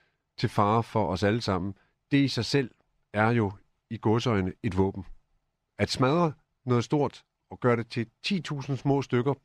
til fare for os alle sammen. Det i sig selv er jo i godsøjne et våben. At smadre noget stort Gør det til 10.000 små stykker